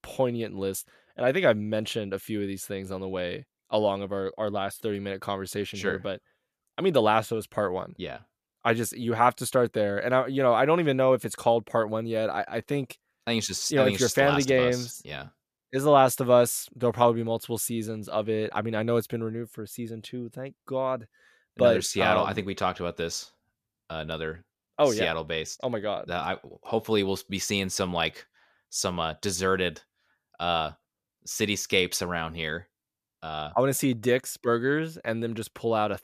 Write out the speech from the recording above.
poignant list, and I think I mentioned a few of these things on the way along of our, our last 30 minute conversation sure. here. But I mean, the last of was part one. Yeah. I just you have to start there, and I you know I don't even know if it's called part one yet. I I think I think it's just you know like your family games. Yeah. Is the last of us? There'll probably be multiple seasons of it. I mean, I know it's been renewed for season two, thank god. But there's Seattle, um, I think we talked about this. Uh, another oh Seattle based, yeah. oh my god, that I hopefully will be seeing some like some uh deserted uh cityscapes around here. Uh, I want to see Dick's burgers and then just pull out a